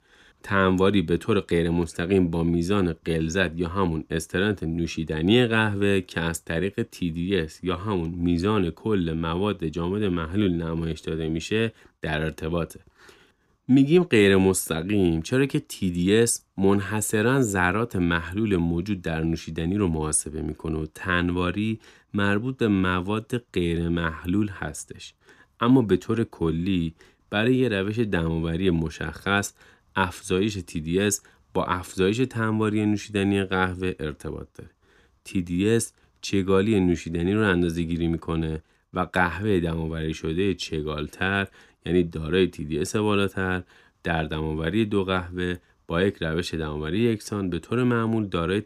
تنواری به طور غیر مستقیم با میزان قلزت یا همون استرنت نوشیدنی قهوه که از طریق TDS یا همون میزان کل مواد جامد محلول نمایش داده میشه در ارتباطه میگیم غیر مستقیم چرا که TDS منحصرا ذرات محلول موجود در نوشیدنی رو محاسبه میکنه و تنواری مربوط به مواد غیر محلول هستش اما به طور کلی برای یه روش دمووری مشخص افزایش TDS با افزایش تنواری نوشیدنی قهوه ارتباط داره. TDS چگالی نوشیدنی رو اندازه گیری میکنه و قهوه دمووری شده چگالتر یعنی دارای TDS بالاتر در دمووری دو قهوه با یک روش دمووری یکسان به طور معمول دارای